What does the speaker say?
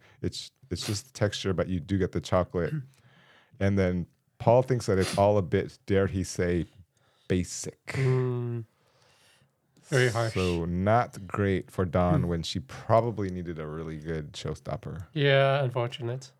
it's it's just the texture but you do get the chocolate mm. and then paul thinks that it's all a bit dare he say basic mm. Very harsh. So not great for Dawn when she probably needed a really good showstopper. Yeah, unfortunate.